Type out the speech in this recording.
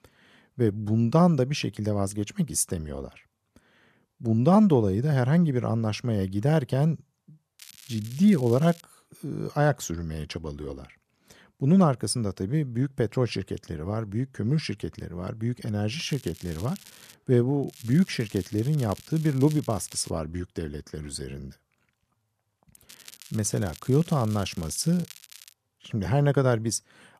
Ve bundan da bir şekilde vazgeçmek istemiyorlar. Bundan dolayı da herhangi bir anlaşmaya giderken ciddi olarak ıı, ayak sürmeye çabalıyorlar. Bunun arkasında tabii büyük petrol şirketleri var, büyük kömür şirketleri var, büyük enerji şirketleri var ve bu büyük şirketlerin yaptığı bir lobi baskısı var büyük devletler üzerinde. Mesela Kyoto anlaşması şimdi her ne kadar biz